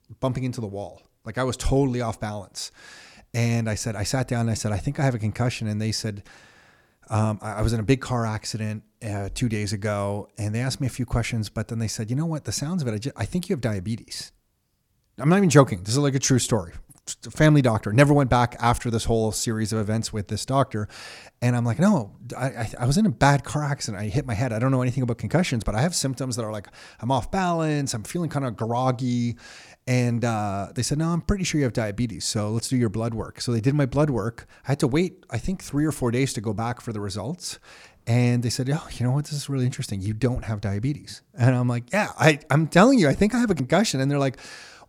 bumping into the wall like i was totally off balance and i said i sat down and i said i think i have a concussion and they said um, I, I was in a big car accident uh, two days ago, and they asked me a few questions. But then they said, You know what? The sounds of it, I, just, I think you have diabetes. I'm not even joking. This is like a true story. It's a family doctor never went back after this whole series of events with this doctor. And I'm like, No, I, I, I was in a bad car accident. I hit my head. I don't know anything about concussions, but I have symptoms that are like I'm off balance, I'm feeling kind of groggy. And uh, they said, No, I'm pretty sure you have diabetes. So let's do your blood work. So they did my blood work. I had to wait, I think, three or four days to go back for the results. And they said, Oh, you know what? This is really interesting. You don't have diabetes. And I'm like, Yeah, I, I'm telling you, I think I have a concussion. And they're like,